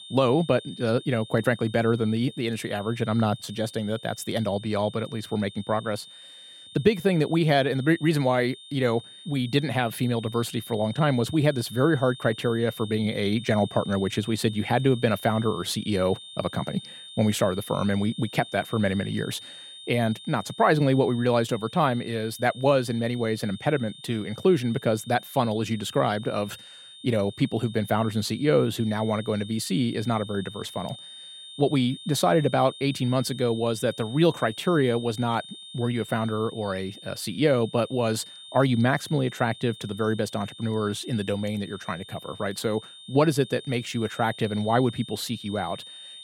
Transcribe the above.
low, but uh, you know quite frankly better than the the industry average. And I'm not suggesting that that's the end all be all, but at least we're making progress. The big thing that we had, and the reason why you know we didn't have female diversity for a long time, was we had this very hard criteria for being a general partner, which is we said you had to have been a founder or CEO of a company when we started the firm, and we we kept that for many, many years. And not surprisingly, what we realized over time is that was in many ways an impediment to inclusion because that funnel, as you described, of you know people who've been founders and CEOs who now want to go into VC is not a very diverse funnel what we decided about 18 months ago was that the real criteria was not were you a founder or a, a CEO but was are you maximally attractive to the very best entrepreneurs in the domain that you're trying to cover right so what is it that makes you attractive and why would people seek you out